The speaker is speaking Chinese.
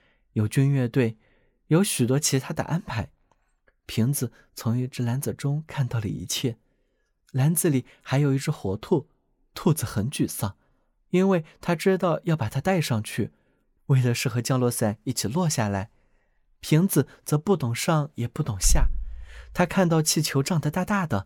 ，有军乐队，有许多其他的安排。瓶子从一只篮子中看到了一切，篮子里还有一只活兔，兔子很沮丧，因为它知道要把它带上去，为的是和降落伞一起落下来。瓶子则不懂上也不懂下，它看到气球胀得大大的